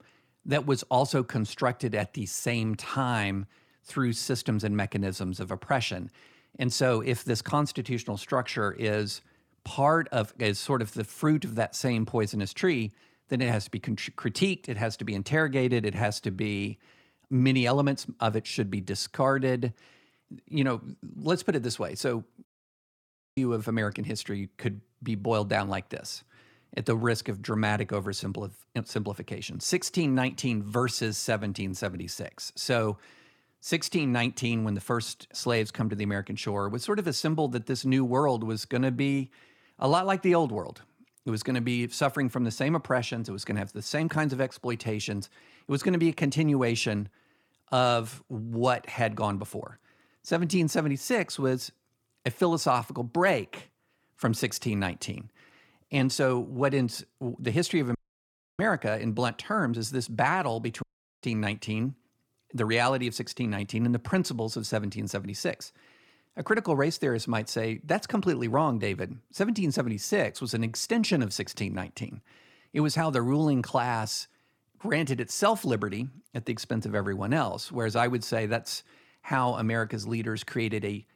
that was also constructed at the same time through systems and mechanisms of oppression, and so if this constitutional structure is part of, is sort of the fruit of that same poisonous tree then it has to be critiqued it has to be interrogated it has to be many elements of it should be discarded you know let's put it this way so view of american history could be boiled down like this at the risk of dramatic oversimplification oversimplif- 1619 versus 1776 so 1619 when the first slaves come to the american shore was sort of a symbol that this new world was going to be a lot like the old world it was going to be suffering from the same oppressions. It was going to have the same kinds of exploitations. It was going to be a continuation of what had gone before. 1776 was a philosophical break from 1619. And so, what in the history of, America, in blunt terms, is this battle between 1619, the reality of 1619, and the principles of 1776. A critical race theorist might say that's completely wrong. David, 1776 was an extension of 1619. It was how the ruling class granted itself liberty at the expense of everyone else. Whereas I would say that's how America's leaders created a